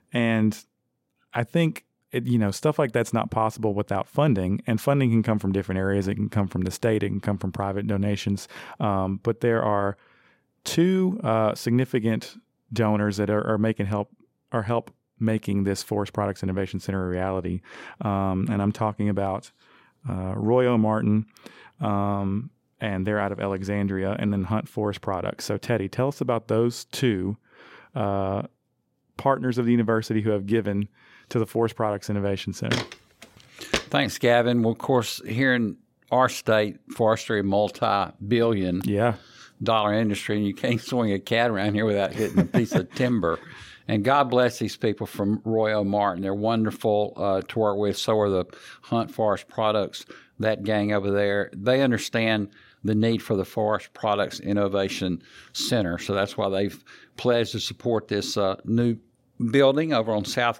and I think it, you know stuff like that's not possible without funding, and funding can come from different areas. It can come from the state, it can come from private donations. Um, but there are two uh, significant donors that are, are making help are help making this Forest Products Innovation Center a reality. Um, and I'm talking about uh, Roy O'Martin, Martin, um, and they're out of Alexandria, and then Hunt Forest Products. So, Teddy, tell us about those two uh, partners of the university who have given. To the Forest Products Innovation Center. Thanks, Gavin. Well, of course, here in our state, forestry multi-billion yeah. dollar industry, and you can't swing a cat around here without hitting a piece of timber. And God bless these people from Royal Martin; they're wonderful uh, to work with. So are the Hunt Forest Products that gang over there. They understand the need for the Forest Products Innovation Center, so that's why they've pledged to support this uh, new. Building over on South